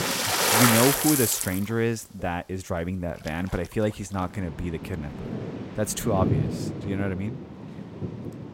you know who the stranger is that is driving that van, but I feel like he's not going to be the kidnapper. That's too obvious. Do you know what I mean?